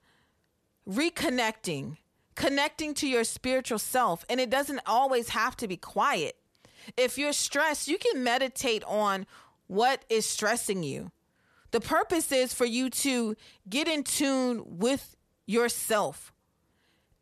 reconnecting. Connecting to your spiritual self, and it doesn't always have to be quiet. If you're stressed, you can meditate on what is stressing you. The purpose is for you to get in tune with yourself.